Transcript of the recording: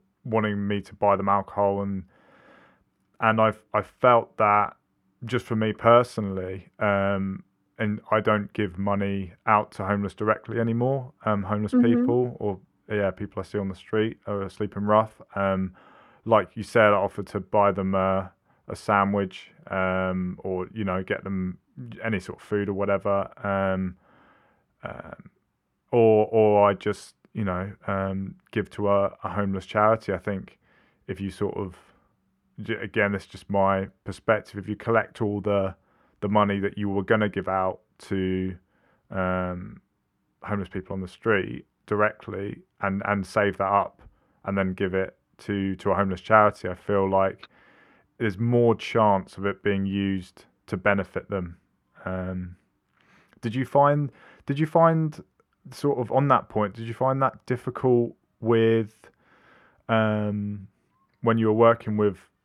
wanting me to buy them alcohol and and i I felt that just for me personally um, and I don't give money out to homeless directly anymore um, homeless mm-hmm. people or yeah people I see on the street or are sleeping rough um, like you said I offered to buy them a, a sandwich um, or you know get them any sort of food or whatever, um, um, or or I just you know um, give to a, a homeless charity. I think if you sort of again, this is just my perspective. If you collect all the the money that you were gonna give out to um, homeless people on the street directly, and and save that up, and then give it to to a homeless charity, I feel like there's more chance of it being used to benefit them um did you find did you find sort of on that point did you find that difficult with um when you were working with